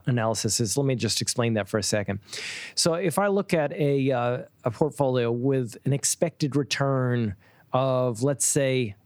analysis is, let me just explain that for a second. So, if I look at a, uh, a portfolio with an expected return of, let's say,